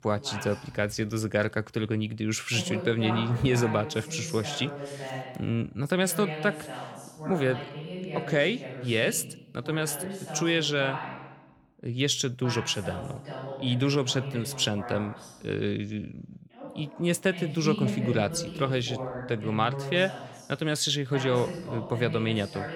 płacić za aplikację do zegarka, którego nigdy już w życiu pewnie nie, nie zobaczę w przyszłości. Natomiast to tak, mówię, ok, jest, natomiast czuję, że jeszcze dużo przede mną i dużo przed tym sprzętem, i niestety dużo konfiguracji. Trochę się tego martwię. Natomiast jeżeli chodzi o powiadomienia, to